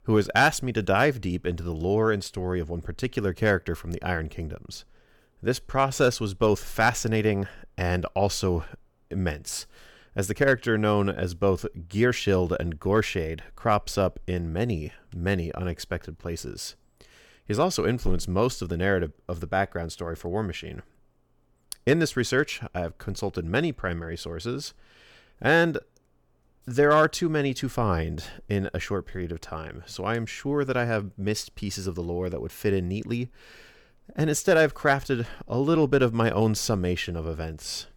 Who has asked me to dive deep into the lore and story of one particular character from the Iron Kingdoms? This process was both fascinating and also immense, as the character known as both Gearshield and Gorshade crops up in many, many unexpected places. He has also influenced most of the narrative of the background story for War Machine. In this research, I have consulted many primary sources, and there are too many to find in a short period of time so i am sure that i have missed pieces of the lore that would fit in neatly and instead i have crafted a little bit of my own summation of events